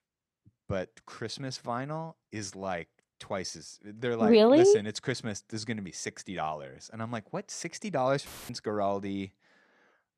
but Christmas vinyl is like twice as. They're like, really? listen, it's Christmas. This is gonna be sixty dollars, and I'm like, what? Sixty dollars for Vince Guaraldi,